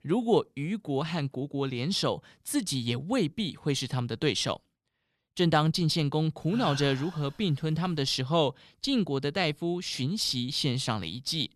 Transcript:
如果虞国和国国联手，自己也未必会是他们的对手。正当晋献公苦恼着如何并吞他们的时候，晋国的大夫荀袭献上了一计